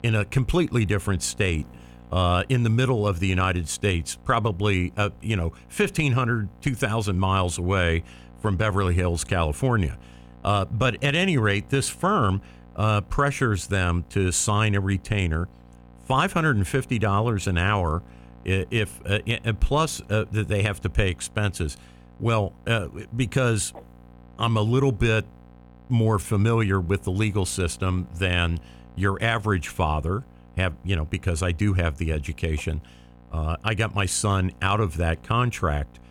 in a completely different state, uh, in the middle of the United States. Probably, uh, you know, 1, 2, miles away from Beverly Hills, California. Uh, but at any rate, this firm uh, pressures them to sign a retainer, five hundred and fifty dollars an hour, if uh, and plus that uh, they have to pay expenses. Well, uh, because. I'm a little bit more familiar with the legal system than your average father have, you know, because I do have the education. Uh, I got my son out of that contract